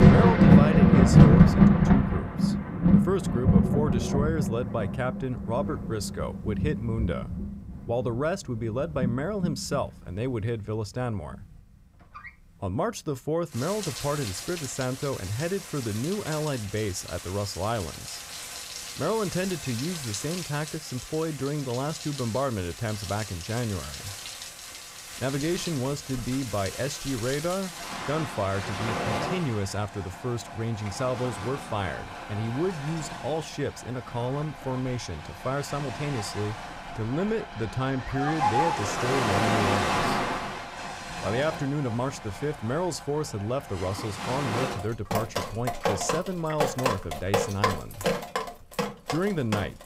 Merrill divided his force into two groups the first group of four destroyers led by captain robert briscoe would hit munda while the rest would be led by merrill himself and they would hit villa stanmore on march the 4th merrill departed de santo and headed for the new allied base at the russell islands merrill intended to use the same tactics employed during the last two bombardment attempts back in january navigation was to be by sg radar Gunfire to be continuous after the first ranging salvos were fired, and he would use all ships in a column formation to fire simultaneously to limit the time period they had to stay in the enemy waters. By the afternoon of march fifth, Merrill's force had left the Russells en route to their departure point just seven miles north of Dyson Island. During the night,